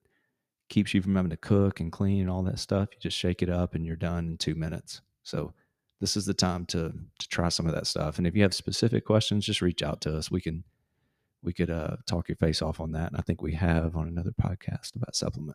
keeps you from having to cook and clean and all that stuff. You just shake it up and you're done in two minutes. So this is the time to, to try some of that stuff. And if you have specific questions, just reach out to us. We can we could uh, talk your face off on that. And I think we have on another podcast about